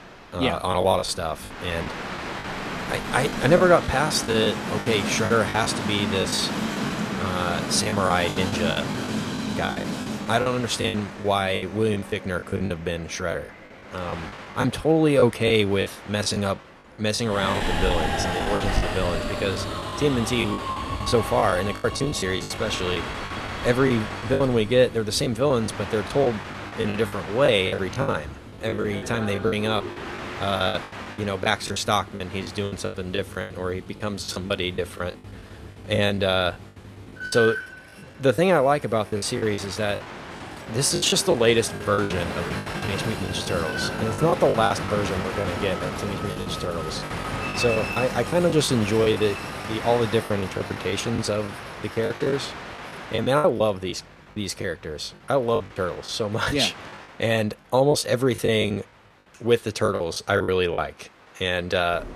yeah. on a lot of stuff. And I, I I, never got past the, okay, Shredder has to be this uh, samurai ninja guy. I don't understand why William Fickner couldn't have been Shredder. Um, I'm totally okay with messing up, messing around with the villains and the origins of the villains. Because TMNT, so far, in the cartoon series especially, every villain we get, they're the same villains, but they're told in a different way every time every time they bring up uh, you know baxter stockman he's doing something different or he becomes somebody different and uh, so the thing i like about this series is that this is just the latest version of teenage mutant ninja turtles and it's not the last version we're going to get of teenage mutant ninja turtles so i, I kind of just enjoy the, the all the different interpretations of the characters and man i love these characters these characters. I love the turtles so much yeah. and almost everything with the turtles. I really like, and,